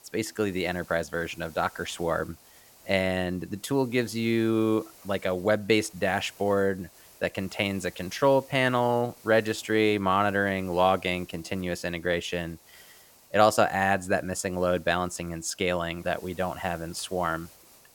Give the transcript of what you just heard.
it's basically the enterprise version of docker swarm and the tool gives you like a web-based dashboard that contains a control panel, registry, monitoring, logging, continuous integration. It also adds that missing load balancing and scaling that we don't have in swarm.